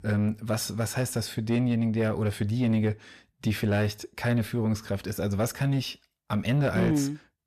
Ähm, was, was heißt das für denjenigen, der oder für diejenige, die vielleicht keine Führungskraft ist? Also, was kann ich am Ende mhm. als